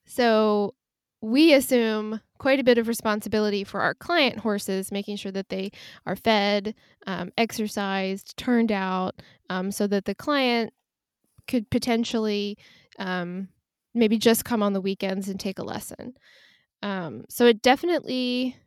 So we assume quite a bit of responsibility for our client horses, making sure that they are fed, um, exercised, turned out, um, so that the client could potentially um, maybe just come on the weekends and take a lesson. Um, so, it definitely,